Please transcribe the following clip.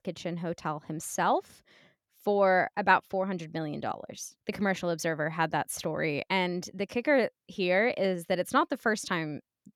Kitchen Hotel himself for about $400 million. The Commercial Observer had that story. And the kicker here is that it's not the first time